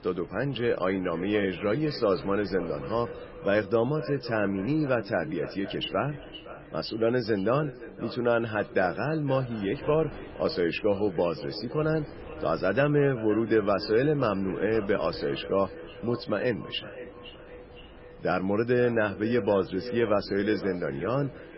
آینامه اجرای اجرایی سازمان زندان ها و اقدامات تأمینی و تربیتی کشور، مسئولان زندان میتونن حداقل ماهی یک بار آسایشگاه و بازرسی کنن تا از عدم ورود وسایل ممنوعه به آسایشگاه مطمئن بشن. در مورد نحوه بازرسی وسایل زندانیان